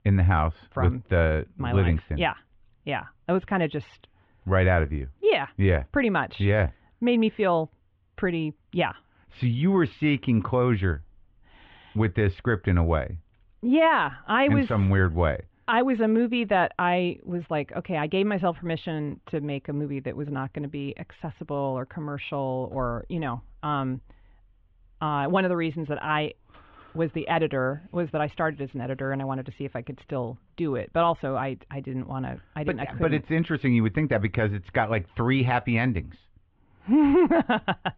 in the house from with the from my living yeah yeah it was kind of just right out of you yeah yeah pretty much yeah made me feel pretty yeah so you were seeking closure with this script in a way yeah i in was In some weird way i was a movie that i was like okay i gave myself permission to make a movie that was not going to be accessible or commercial or you know um, uh, one of the reasons that i was the editor was that i started as an editor and i wanted to see if i could still do it but also i didn't want to i didn't, wanna, I didn't but, I but it's interesting you would think that because it's got like three happy endings